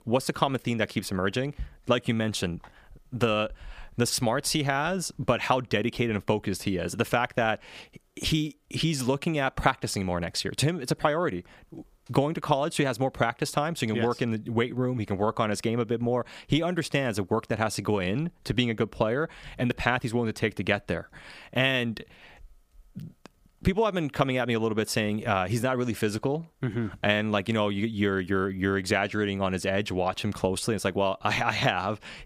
what's the common a theme that keeps emerging like you mentioned the the smarts he has but how dedicated and focused he is the fact that he he's looking at practicing more next year to him it's a priority going to college so he has more practice time so he can yes. work in the weight room he can work on his game a bit more he understands the work that has to go in to being a good player and the path he's willing to take to get there and People have been coming at me a little bit, saying uh, he's not really physical, mm-hmm. and like you know, you, you're you're you're exaggerating on his edge. Watch him closely. And it's like, well, I, I have.